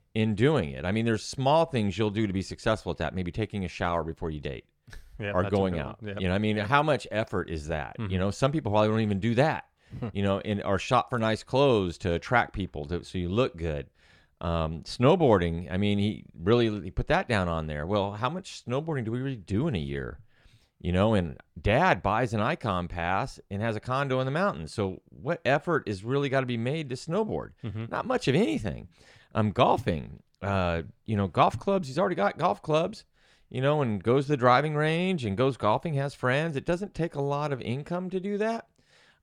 in doing it, I mean, there's small things you'll do to be successful at that. Maybe taking a shower before you date, yeah, or that's going out. Yeah. You know, I mean, yeah. how much effort is that? Mm-hmm. You know, some people probably don't even do that. you know, in or shop for nice clothes to attract people, to, so you look good. Um, snowboarding, I mean, he really he put that down on there. Well, how much snowboarding do we really do in a year? You know, and Dad buys an icon pass and has a condo in the mountains. So, what effort is really got to be made to snowboard? Mm-hmm. Not much of anything i'm um, golfing uh, you know golf clubs he's already got golf clubs you know and goes to the driving range and goes golfing has friends it doesn't take a lot of income to do that